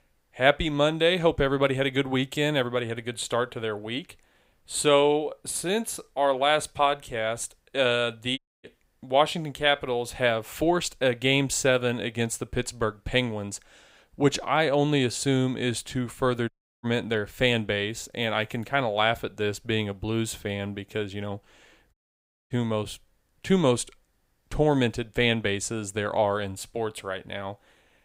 happy monday hope everybody had a good weekend everybody had a good start to their week so since our last podcast uh, the washington capitals have forced a game seven against the pittsburgh penguins which i only assume is to further torment their fan base and i can kind of laugh at this being a blues fan because you know two most two most tormented fan bases there are in sports right now